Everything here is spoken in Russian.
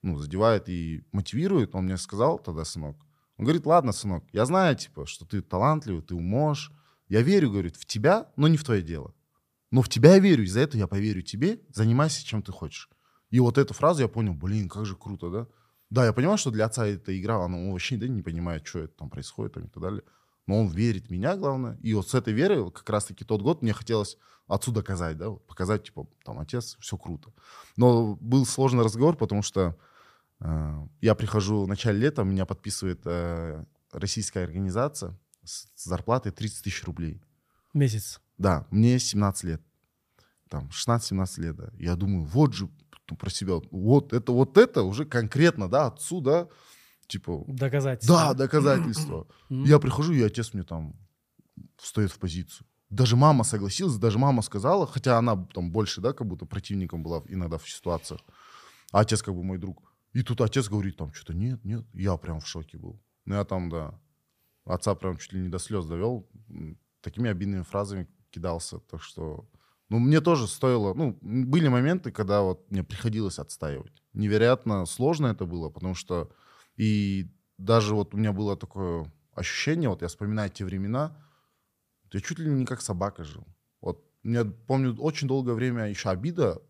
ну, задевает и мотивирует, он мне сказал тогда сынок он говорит, ладно, сынок, я знаю, типа, что ты талантливый, ты умож, Я верю, говорит, в тебя, но не в твое дело. Но в тебя я верю, и за это я поверю тебе, занимайся чем ты хочешь. И вот эту фразу я понял, блин, как же круто, да? Да, я понимаю, что для отца это игра, он вообще да, не понимает, что это там происходит там, и так далее. Но он верит в меня, главное. И вот с этой верой как раз-таки тот год мне хотелось отцу доказать, да? Вот, показать, типа, там, отец, все круто. Но был сложный разговор, потому что я прихожу в начале лета, меня подписывает э, российская организация с зарплатой 30 тысяч рублей. Месяц? Да, мне 17 лет. Там, 16-17 лет. Да. Я думаю, вот же ну, про себя, вот это, вот это уже конкретно отсюда. Да, типа, доказательство. Да, доказательство. Mm-hmm. Я прихожу, и отец мне там стоит в позицию. Даже мама согласилась, даже мама сказала, хотя она там больше, да, как будто, противником была иногда в ситуациях. А отец как бы мой друг. И тут отец говорит там что-то нет нет я прям в шоке был ну я там да отца прям чуть ли не до слез довел такими обидными фразами кидался так что ну мне тоже стоило ну были моменты когда вот мне приходилось отстаивать невероятно сложно это было потому что и даже вот у меня было такое ощущение вот я вспоминаю те времена я чуть ли не как собака жил вот я помню очень долгое время еще обида